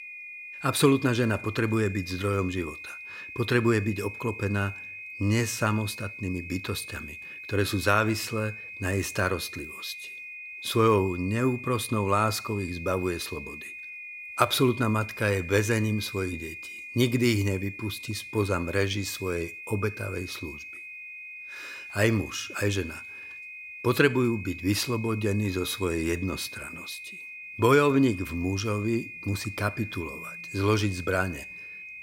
Absolutná žena potrebuje byť zdrojom života. Potrebuje byť obklopená nesamostatnými bytostiami, ktoré sú závislé na jej starostlivosti. Svojou neúprostnou láskou ich zbavuje slobody. Absolutná matka je väzením svojich detí nikdy ich nevypustí spoza mreží svojej obetavej služby. Aj muž, aj žena potrebujú byť vyslobodení zo svojej jednostranosti. Bojovník v mužovi musí kapitulovať, zložiť zbrane,